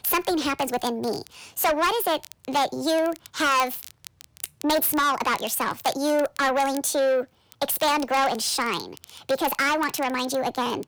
something happens within me so what is it that you have made small about yourself that you are willing to expand grow and shine because i want to remind you again